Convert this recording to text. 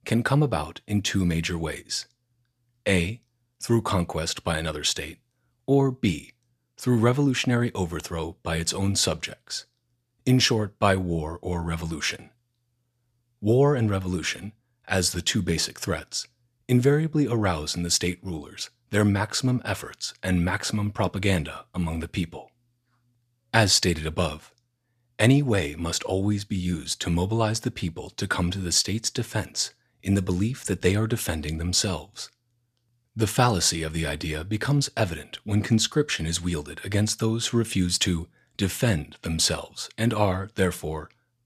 can come about in two major ways: A. Through conquest by another state, or B. Through revolutionary overthrow by its own subjects-in short, by war or revolution. War and revolution, as the two basic threats, invariably arouse in the state rulers. Their maximum efforts and maximum propaganda among the people. As stated above, any way must always be used to mobilize the people to come to the state's defense in the belief that they are defending themselves. The fallacy of the idea becomes evident when conscription is wielded against those who refuse to defend themselves and are, therefore,